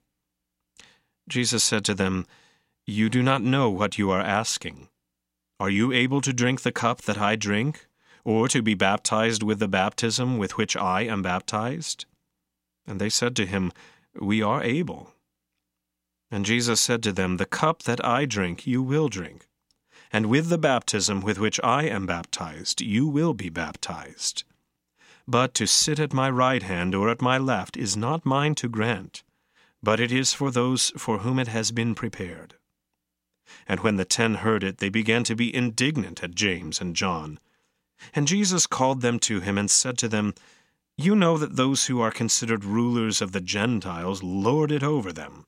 Jesus said to them, You do not know what you are asking. Are you able to drink the cup that I drink, or to be baptized with the baptism with which I am baptized? And they said to him, We are able. And Jesus said to them, The cup that I drink you will drink. And with the baptism with which I am baptized, you will be baptized. But to sit at my right hand or at my left is not mine to grant, but it is for those for whom it has been prepared. And when the ten heard it, they began to be indignant at James and John. And Jesus called them to him, and said to them, You know that those who are considered rulers of the Gentiles lord it over them,